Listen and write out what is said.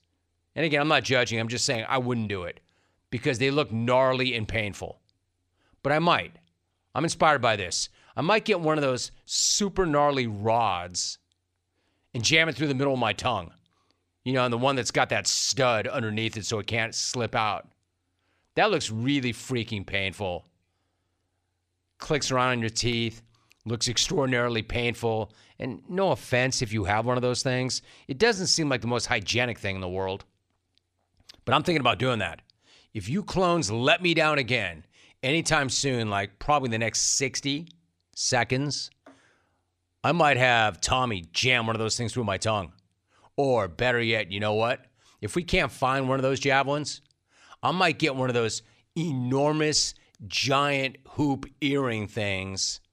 And again, I'm not judging, I'm just saying I wouldn't do it because they look gnarly and painful. But I might. I'm inspired by this. I might get one of those super gnarly rods and jam it through the middle of my tongue. You know, and the one that's got that stud underneath it so it can't slip out. That looks really freaking painful. Clicks around on your teeth, looks extraordinarily painful. And no offense if you have one of those things, it doesn't seem like the most hygienic thing in the world. But I'm thinking about doing that. If you clones let me down again anytime soon, like probably the next 60 seconds, I might have Tommy jam one of those things through my tongue. Or better yet, you know what? If we can't find one of those javelins, I might get one of those enormous giant hoop earring things